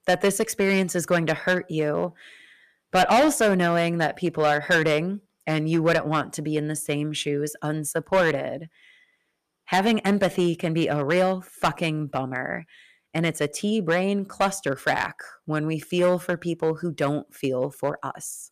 that this experience is going to hurt you, but also knowing that people are hurting and you wouldn't want to be in the same shoes unsupported. Having empathy can be a real fucking bummer. And it's a T brain cluster frack when we feel for people who don't feel for us.